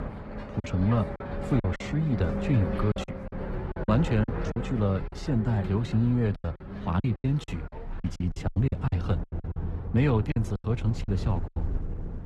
谱成了富有诗意的隽永歌曲，完全除去了现代流行音乐的华丽编曲以及强烈爱恨，没有电子合成器的效果